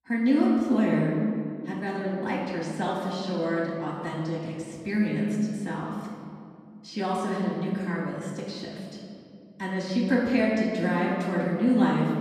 her new employer had rather liked her self assured, authentic, experienced self. She also had a new car with a stick shift. And as she prepared to drive toward her new life